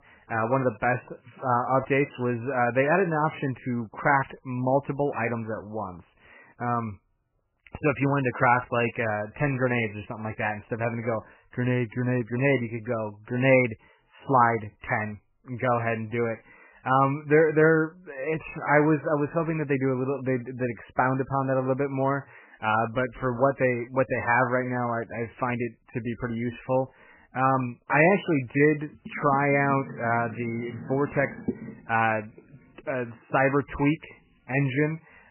Uh, one of the best uh, updates was, uh, they added an option to craft multiple items at once. Um, so if you wanted to craft like uh, 10 grenades or something like that instead of having to go grenade grenade grenade you could go grenade slide 10 go ahead and do it um, they're, they're, it's, I was I was hoping that they do a little they expound upon that a little bit more uh, but for what they what they have right now I, I find it to be pretty useful um, I actually did try out uh, the vortex uh, uh, cyber tweak. Engine,